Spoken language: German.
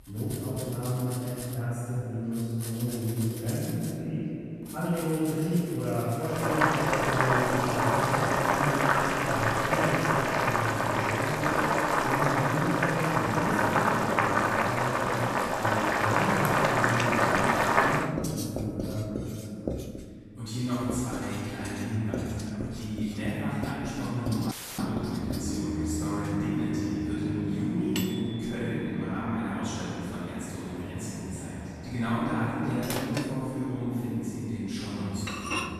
notaufnahme.ärzte-ohne-grenzen.de. Anregungen, Kritik oder Vorschläge für weitere Folgen sind da herzlich willkommen. Die E-Mail-Adresse gibt es auch nochmal in den Show-Notes. Und natürlich nicht vergessen, die nächste Episode der Notaufnahme kommt am 29. Mai, wie immer, am letzten Montag des Monats. Und hier noch zwei kleine Hinweise. Die mehrfach angesprochene Nummer-Dokumentation Restoring Dignity wird im Juni in Köln im Rahmen einer Ausstellung von Ärzte ohne Grenzen gezeigt. Die genauen Daten der Kinovorführung finden Sie in den Shownotes der Folge.